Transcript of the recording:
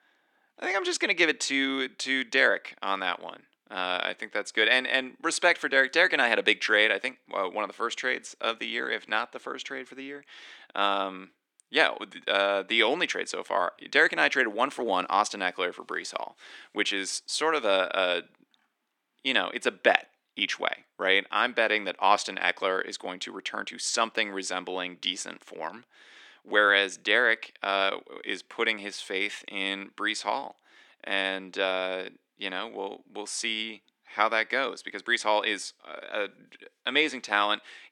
uh I think I'm just gonna give it to to Derek on that one uh I think that's good and and respect for Derek Derek and I had a big trade I think well, one of the first trades of the year if not the first trade for the year um yeah, uh, the only trade so far, Derek and I traded one for one: Austin Eckler for Brees Hall, which is sort of a, a, you know, it's a bet each way, right? I'm betting that Austin Eckler is going to return to something resembling decent form, whereas Derek uh, is putting his faith in Brees Hall, and uh, you know, we'll we'll see. How that goes because Brees Hall is uh, an d- amazing talent.